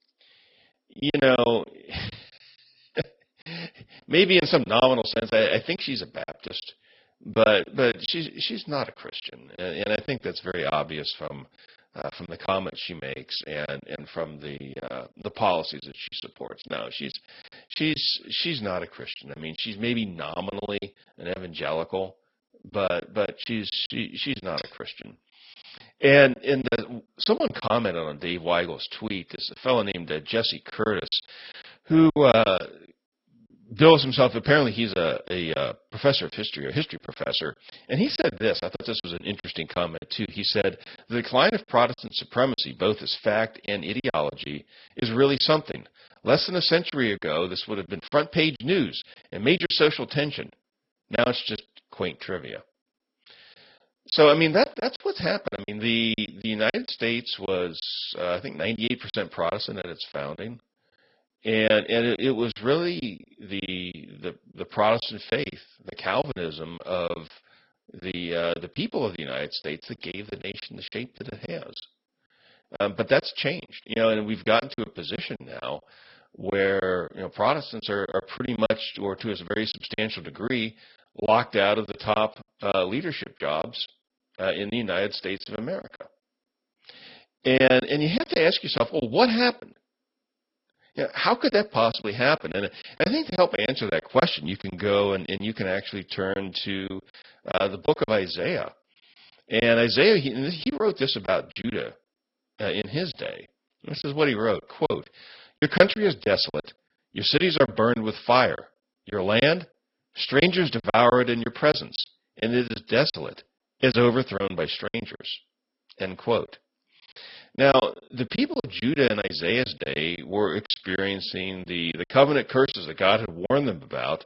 you know, maybe in some nominal sense, i, I think she's a baptist, but, but she's, she's not a christian. and i think that's very obvious from, uh, from the comments she makes and, and from the, uh, the policies that she supports. no, she's, she's, she's not a christian. i mean, she's maybe nominally an evangelical but but she's she, she's not a Christian. And, and the, someone commented on Dave Weigel's tweet, this fellow named uh, Jesse Curtis, who uh, bills himself, apparently he's a, a, a professor of history or history professor. And he said this, I thought this was an interesting comment too. He said, the decline of Protestant supremacy, both as fact and ideology, is really something. Less than a century ago, this would have been front page news and major social tension. Now it's just, Quaint trivia. So, I mean that—that's what's happened. I mean, the the United States was, uh, I think, ninety-eight percent Protestant at its founding, and, and it, it was really the the the Protestant faith, the Calvinism of the uh, the people of the United States, that gave the nation the shape that it has. Um, but that's changed, you know, and we've gotten to a position now where you know Protestants are, are pretty much, or to a very substantial degree locked out of the top uh, leadership jobs uh, in the United States of America. And, and you have to ask yourself, well, what happened? You know, how could that possibly happen? And, and I think to help answer that question, you can go and, and you can actually turn to uh, the book of Isaiah. And Isaiah, he, he wrote this about Judah uh, in his day. This is what he wrote, quote, "'Your country is desolate. "'Your cities are burned with fire, your land, Strangers devour it in your presence, and it is desolate, is overthrown by strangers. End quote. Now, the people of Judah in Isaiah's day were experiencing the, the covenant curses that God had warned them about